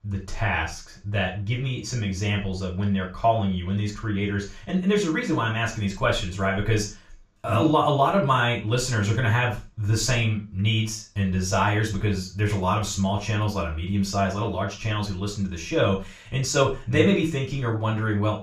the tasks that give me some examples of when they're calling you when these creators? And, and there's a reason why I'm asking these questions, right? Because, Mm-hmm. A, lo- a lot of my listeners are going to have the same needs and desires because there's a lot of small channels, a lot of medium-sized, a lot of large channels who listen to the show. and so they mm-hmm. may be thinking or wondering, well,